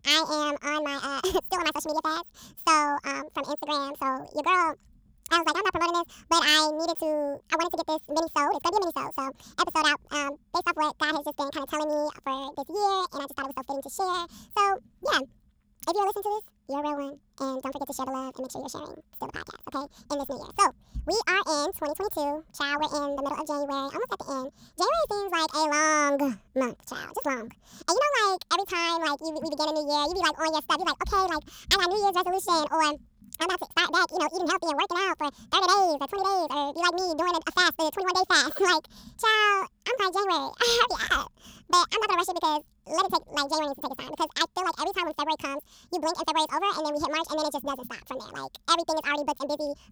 I am on my uh, still on my social media fast, so um from Instagram. so your girl, I was like, I'm not promoting this, but I needed to I wanted to get this mini sewed. It's gonna be a mini sold. So episode out um, based off what God has just been kind of telling me for this year, and I just thought it was so fitting to share. So, yeah. If you are listening to this, you're a real one, and don't forget to share the love and make sure you're sharing. Still the podcast, okay? In this new year, so we are in 2022, child. We're in the middle of January, almost at the end. January seems like a long month, child. Just long, and you know, like every time, like you, we begin a new year, you be like on your stuff. you be like, okay, like I got New Year's resolution or. I'm about to start back, you know, eating healthy and working out for 30 days or 20 days. Or if you like me doing a, a fast, the 21 day fast, like, child, I'm like, January, hurry up. But I'm not going to rush it because let it take like January needs to take its time because I feel like every time when February comes you blink and February is over and then we hit March and then it just doesn't stop from there like everything is already booked and busy